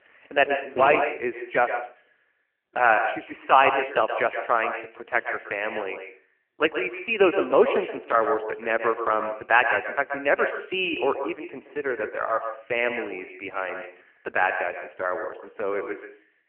and that his wife mm. is just uh, she's beside herself, just trying to protect her family like we see those emotions in star wars but never from the bad guys in fact we never see or even consider that there are families behind the bad guys in star wars and so it was